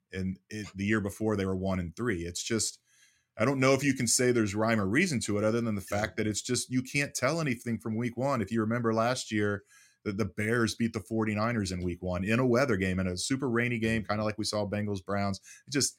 And it, the year before they were one and three. It's just I don't know if you can say there's rhyme or reason to it, other than the fact that it's just you can't tell anything from week one. If you remember last year that the Bears beat the 49ers in week one in a weather game, in a super rainy game, kind of like we saw Bengals, Browns. It just